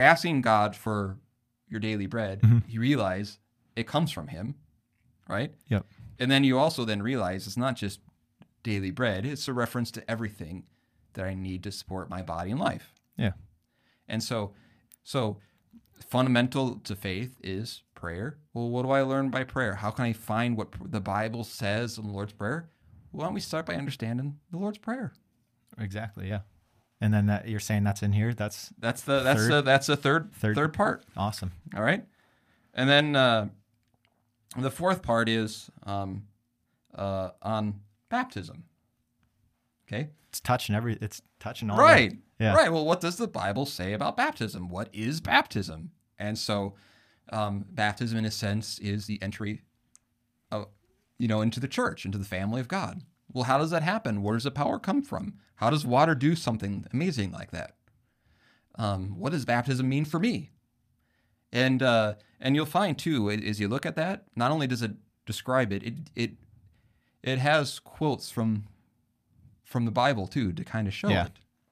asking God for your daily bread, mm-hmm. you realize it comes from him. Right? Yep. And then you also then realize it's not just daily bread, it's a reference to everything that I need to support my body and life. Yeah. And so so Fundamental to faith is prayer. Well, what do I learn by prayer? How can I find what pr- the Bible says in the Lord's Prayer? Well, why don't we start by understanding the Lord's Prayer? Exactly. Yeah, and then that, you're saying that's in here. That's that's the that's third a, that's a third, third, third part. Awesome. All right, and then uh, the fourth part is um, uh, on baptism. Okay, it's touching every. It's touching all right. The, yeah. Right. Well, what does the Bible say about baptism? What is baptism? And so, um, baptism in a sense is the entry, of, you know, into the church, into the family of God. Well, how does that happen? Where does the power come from? How does water do something amazing like that? Um, what does baptism mean for me? And uh, and you'll find too, it, as you look at that, not only does it describe it, it it it has quotes from from the Bible too to kind of show yeah. it,